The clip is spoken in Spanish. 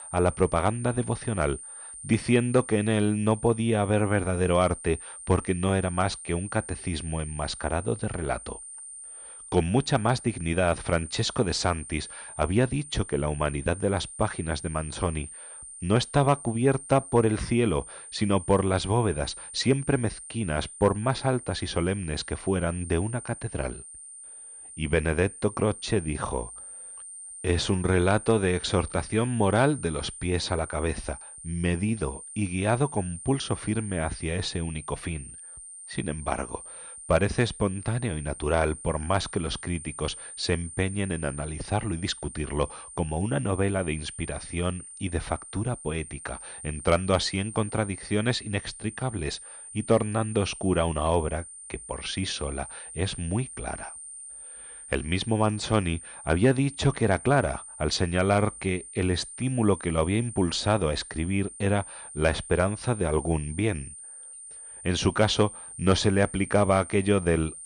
a la propaganda devocional, diciendo que en él no podía haber verdadero arte porque no era más que un catecismo enmascarado de relato. Con mucha más dignidad, Francesco de Santis había dicho que la humanidad de las páginas de Manzoni no estaba cubierta por el cielo, sino por las bóvedas, siempre mezquinas, por más altas y solemnes que fueran de una catedral. Y Benedetto Croce dijo Es un relato de exhortación moral de los pies a la cabeza, medido y guiado con pulso firme hacia ese único fin. Sin embargo, Parece espontáneo y natural por más que los críticos se empeñen en analizarlo y discutirlo como una novela de inspiración y de factura poética, entrando así en contradicciones inextricables y tornando oscura una obra que por sí sola es muy clara. El mismo Manzoni había dicho que era clara al señalar que el estímulo que lo había impulsado a escribir era la esperanza de algún bien, en su caso no se le aplicaba aquello del